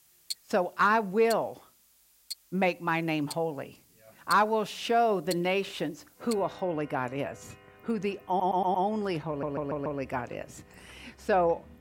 So I will make my name holy. Yeah. I will show the nations who a holy God is, who the only holy God is. So